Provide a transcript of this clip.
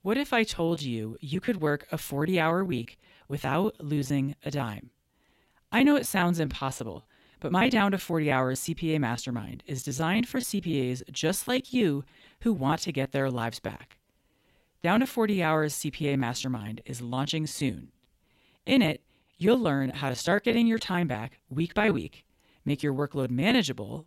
What if I told you you could work a 40 hour week without losing a dime? I know it sounds impossible. But my Down to 40 hours CPA mastermind is designed for CPAs just like you who want to get their lives back. Down to 40 hours CPA mastermind is launching soon. In it, you'll learn how to start getting your time back week by week, make your workload manageable